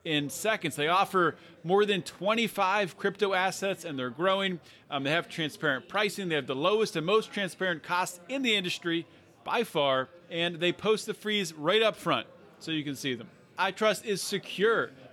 in seconds. They offer more than 25 crypto assets and they're growing. Um, they have transparent pricing, they have the lowest and most transparent costs in the industry by far, and they post the freeze right up front so you can see them. Itrust is secure.